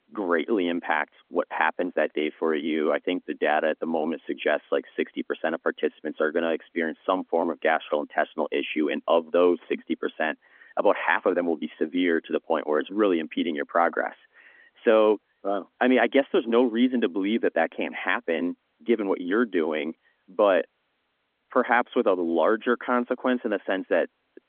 greatly impact what happens that day for you. I think the data at the moment suggests like 60% of participants are going to experience some form of gastrointestinal issue. And of those 60%, about half of them will be severe to the point where it's really impeding your progress. So, wow. I mean, I guess there's no reason to believe that that can't happen given what you're doing, but perhaps with a larger consequence in the sense that.